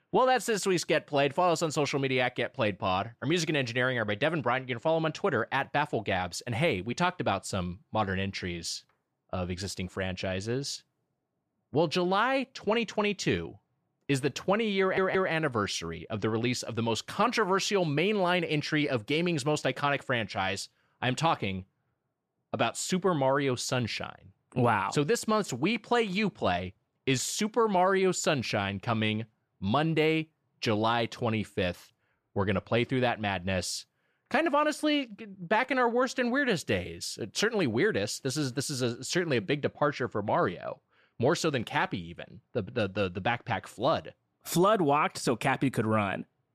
well, that's this week's Get Played. Follow us on social media at Get Played Pod. Our music and engineering are by Devin Bryant. You can follow him on Twitter at Baffle Gabs. And hey, we talked about some modern entries of existing franchises. Well, July 2022 is the 20-year anniversary of the release of the most controversial mainline entry of gaming's most iconic franchise. I'm talking about Super Mario Sunshine. Wow. So this month's We Play You Play. Is Super Mario Sunshine coming Monday, July twenty fifth? We're gonna play through that madness. Kind of honestly, back in our worst and weirdest days. It's certainly weirdest. This is this is a, certainly a big departure for Mario. More so than Cappy even. The the, the, the backpack flood flood walked so Cappy could run.